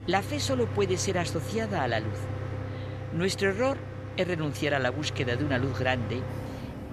La fe solo puede ser asociada a la luz. Nuestro error es renunciar a la búsqueda de una luz grande